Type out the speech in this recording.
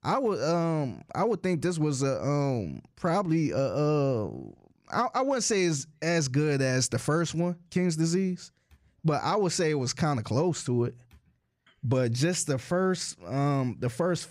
I would um I would think this was a um probably a, a, I, I wouldn't say it's as good as the first one King's Disease but I would say it was kind of close to it but just the first um the first